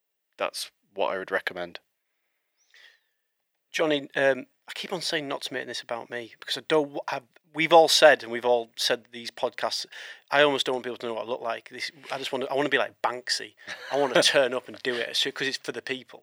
that's what i would recommend johnny um i keep on saying not to make this about me because i don't I, we've all said and we've all said these podcasts i almost don't want people to know what i look like this i just want to, i want to be like banksy i want to turn up and do it because it's for the